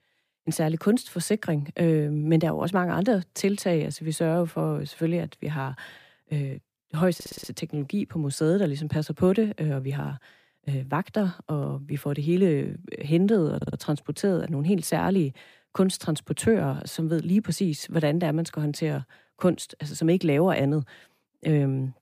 en særlig kunstforsikring. Øh, men der er jo også mange andre tiltag. Altså vi sørger jo for selvfølgelig, at vi har øh, højeste teknologi på museet, der ligesom passer på det, øh, og vi har øh, vagter, og vi får det hele hentet og transporteret af nogle helt særlige kunsttransportører, som ved lige præcis, hvordan det er, man skal håndtere kunst, altså som ikke laver andet.